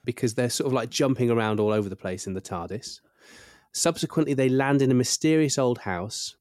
because they're sort of like jumping around all over the place in the TARDIS. Subsequently, they land in a mysterious old house.